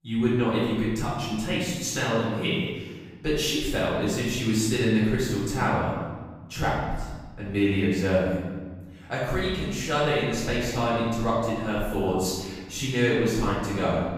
you would not if you could touch and taste, smell and hear. But she felt as if she was still in the Crystal Tower, trapped and merely observing. A creak and shudder in the space time interrupted her thoughts. She knew it was time to go.